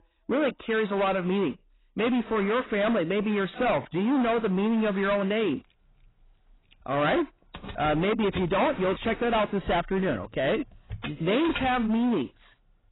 really, it carries a lot of meaning. Maybe for your family, maybe yourself. Do you know the meaning of your own name? All right. Uh, maybe if you don't, you'll check that out this afternoon. okay, names have meanings.